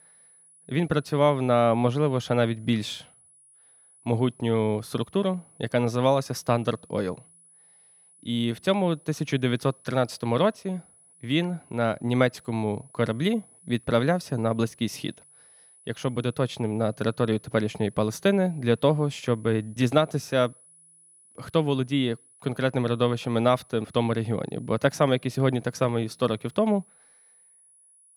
він працював на, можливо, ще навіть більш могутню структуру, яка називалася Стандарт Ойл. І в цьому 1913 році він на німецькому кораблі відправлявся на Близький Схід. Якщо буде точним, на територію теперішньої Палестини, для того, щоб дізнатися, хто володіє конкретними родовищами нафти в тому регіоні. Бо так само, як і сьогодні, так само і 100 років тому,